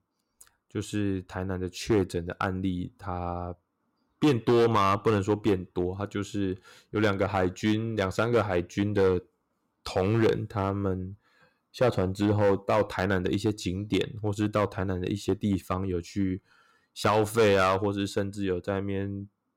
，就是台南的确诊的案例，它。变多吗？不能说变多，它就是有两个海军、两三个海军的同仁，他们下船之后到台南的一些景点，或是到台南的一些地方有去消费啊，或是甚至有在那边